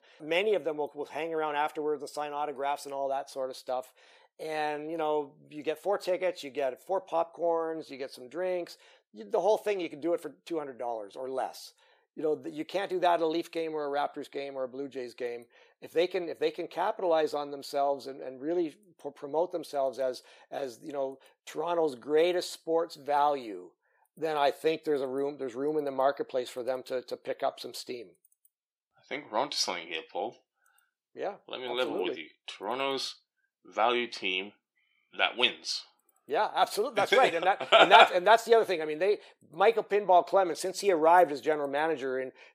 Many of them will, will hang around afterwards and sign autographs and all that sort of stuff. And you know, you get four tickets, you get four popcorns, you get some drinks. The whole thing you can do it for two hundred dollars or less. You know, you can't do that in a Leaf game or a Raptors game or a Blue Jays game. If they can, if they can capitalize on themselves and, and really pro- promote themselves as, as you know, Toronto's greatest sports value, then I think there's a room, there's room in the marketplace for them to, to pick up some steam. I think we're onto something here, Paul. Yeah, let me absolutely. level with you. Toronto's value team that wins. Yeah, absolutely. That's right, and that, and that and that's the other thing. I mean, they Michael Pinball Clement since he arrived as general manager in